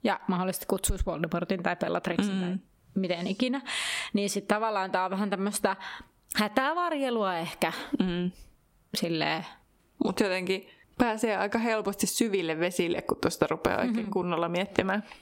Ja mahdollisesti kutsuisi Voldemortin tai Bellatrixin mm. tai miten ikinä. Niin sitten tavallaan tämä on vähän tämmöistä hätävarjelua ehkä. Mm. Mutta jotenkin pääsee aika helposti syville vesille, kun tuosta rupeaa mm-hmm. oikein kunnolla miettimään.